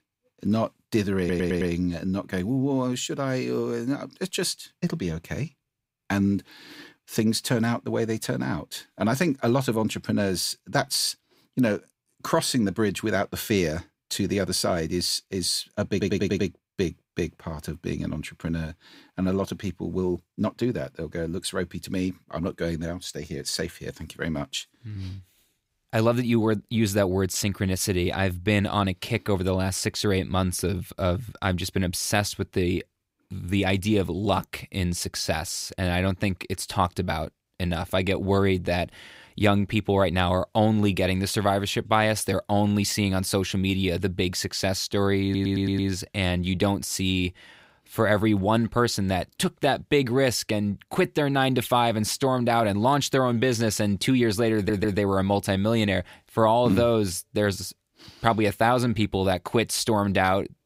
not dithering and not going whoa, whoa should I oh, no. it's just it'll be okay and things turn out the way they turn out and I think a lot of entrepreneurs that's you know crossing the bridge without the fear to the other side is is a big big part of being an entrepreneur. And a lot of people will not do that. They'll go, looks ropey to me. I'm not going there. I'll stay here. It's safe here. Thank you very much. Mm-hmm. I love that you were use that word synchronicity. I've been on a kick over the last six or eight months of of I've just been obsessed with the the idea of luck in success. And I don't think it's talked about enough. I get worried that young people right now are only getting the survivorship bias. They're only seeing on social media the big success stories and you don't see for every one person that took that big risk and quit their nine to five and stormed out and launched their own business, and two years later they were a multimillionaire. For all of mm-hmm. those, there's probably a thousand people that quit, stormed out,